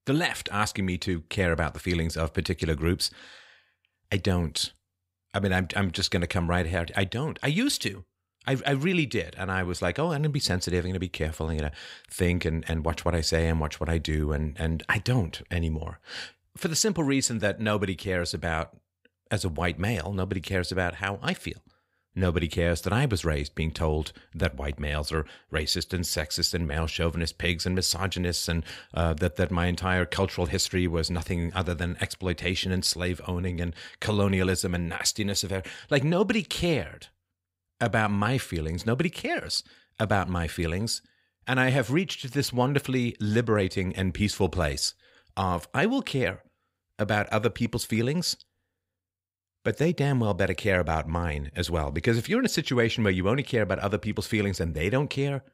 the left asking me to care about the feelings of particular groups. I don't. I mean, I'm, I'm just going to come right ahead. I don't. I used to. I, I really did. And I was like, oh, I'm going to be sensitive. I'm going to be careful. I'm going to think and, and watch what I say and watch what I do. And, and I don't anymore for the simple reason that nobody cares about, as a white male, nobody cares about how I feel. Nobody cares that I was raised, being told that white males are racist and sexist and male chauvinist pigs and misogynists and uh, that, that my entire cultural history was nothing other than exploitation and slave owning and colonialism and nastiness of air. Like nobody cared about my feelings. Nobody cares about my feelings. And I have reached this wonderfully liberating and peaceful place of I will care about other people's feelings but they damn well better care about mine as well because if you're in a situation where you only care about other people's feelings and they don't care